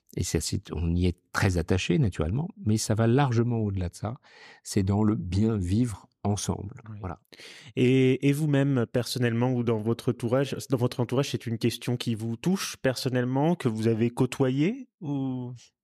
et ça, c'est, on y est très attaché naturellement mais ça va largement au-delà de ça c'est dans le bien vivre ensemble oui. voilà. et, et vous-même personnellement ou dans votre entourage dans votre entourage c'est une question qui vous touche personnellement que vous avez côtoyé ou